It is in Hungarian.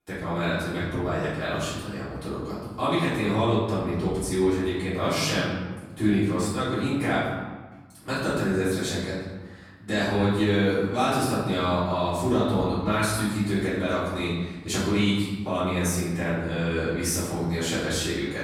amellett, hogy megpróbálják lelassítani a motorokat. Amiket én hallottam, mint opció, és egyébként az sem tűnik rossznak, hogy inkább megtartani az ezreseket, de hogy változtatni a, a furaton, más szűkítőket berakni, és akkor így valamilyen szinten visszafogni a